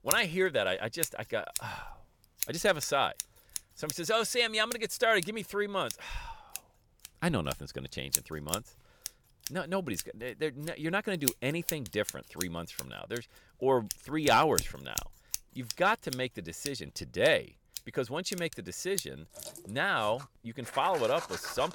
When I hear that, I, I just, I got, oh, I just have a sigh. Somebody says, "Oh, Sammy, I'm going to get started. Give me three months." Oh, I know nothing's going to change in three months. No, nobody's gonna you're not gonna do anything different three months from now. There's or three hours from now. You've got to make the decision today because once you make the decision, now you can follow it up with